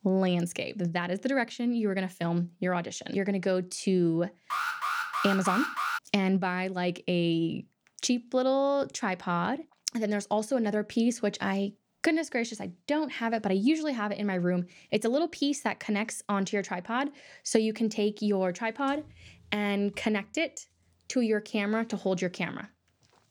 Landscape. That is the direction you are going to film your audition. You're going to go to Amazon and buy like a cheap little tripod. And then there's also another piece, which I, goodness gracious, I don't have it, but I usually have it in my room. It's a little piece that connects onto your tripod. So you can take your tripod and connect it to your camera to hold your camera.